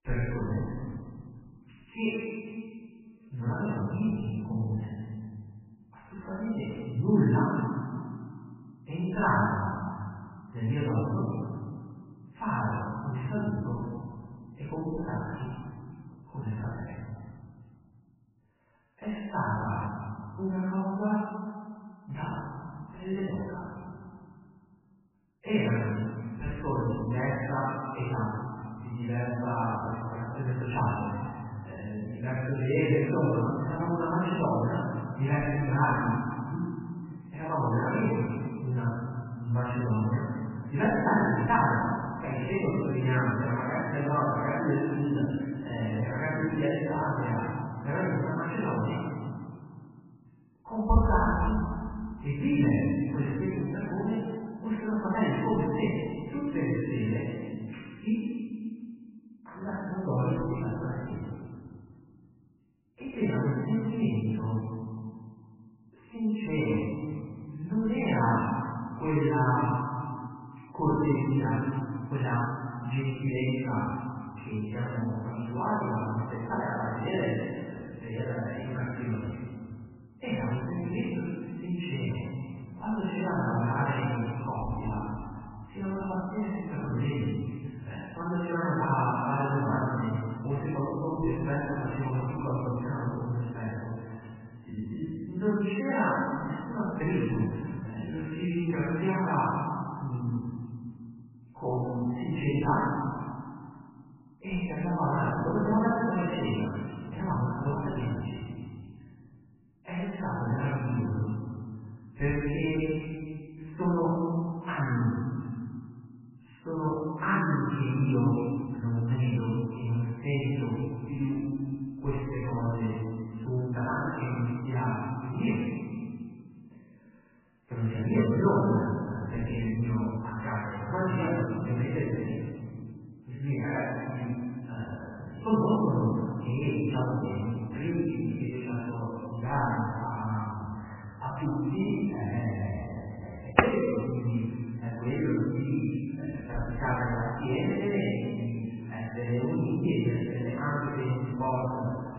persone che non avevano niente in comune, assolutamente nulla entrare nel mio dojo fare il saluto e comportarsi come fratelli è stata una cosa da pelle doca erano persone di diversa età di diversa estrazione sociale eh, di diverso genere insomma eravamo una macedonia diversi gradi mm? eravamo veramente una Macedonia, diverse aree d'Italia, ok? Ci tengo a sottolinearlo, c'erano ragazzi del nord, ragazzi del sud, eh, ragazzi qui di Alessandria, veramente una Macedonia, comportarsi e vivere quell'esperienza come fossero fratelli, come se tutte le sere tutti andassero al dojo e praticassero assieme. Ed era un sentimento sincero. Non era quella cortesia, quella gentilezza che siamo abituati a ostentare, a far vedere eh, per educazione. Era un sentimento sincero. Quando c'era da lavorare in coppia, si lavorava assieme senza problemi. Quando c'erano da fare domande o se qualcuno più esperto faceva una piccola correzione a qualcuno meno esperto, l- l- non c'era nessun attrito, eh, lo si ringraziava mh, con sincerità e si andava avanti. Quando siamo andati fuori a cena eravamo una tavolata di amici ed è stato meraviglioso perché sono anni, sono anni. Anni che io non vedo e non sento più queste cose su un tatami che non sia il mio. Che non sia il mio, non perché nel mio accade la magia, ma semplicemente perché nel mio i ragazzi si, eh, si conoscono e diciamo che l'imprinting che io cerco di dare a, a tutti è, è, è questo, quindi è quello di praticare assieme e di essere uniti e di essere anche se in uno sport